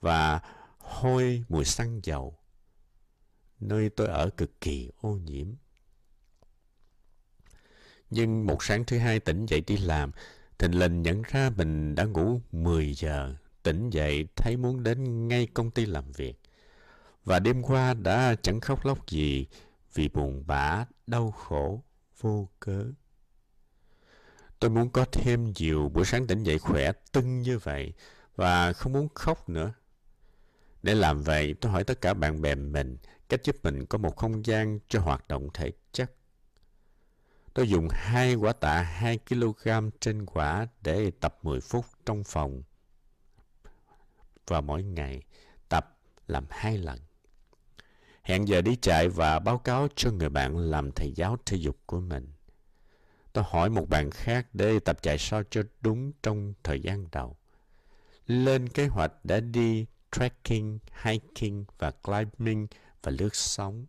và hôi mùi xăng dầu nơi tôi ở cực kỳ ô nhiễm nhưng một sáng thứ hai tỉnh dậy đi làm, thình lình nhận ra mình đã ngủ 10 giờ, tỉnh dậy thấy muốn đến ngay công ty làm việc. Và đêm qua đã chẳng khóc lóc gì vì buồn bã, đau khổ, vô cớ. Tôi muốn có thêm nhiều buổi sáng tỉnh dậy khỏe tưng như vậy và không muốn khóc nữa. Để làm vậy, tôi hỏi tất cả bạn bè mình cách giúp mình có một không gian cho hoạt động thể chất. Tôi dùng hai quả tạ 2kg trên quả để tập 10 phút trong phòng. Và mỗi ngày tập làm hai lần. Hẹn giờ đi chạy và báo cáo cho người bạn làm thầy giáo thể dục của mình. Tôi hỏi một bạn khác để tập chạy sao cho đúng trong thời gian đầu. Lên kế hoạch đã đi trekking, hiking và climbing và lướt sóng.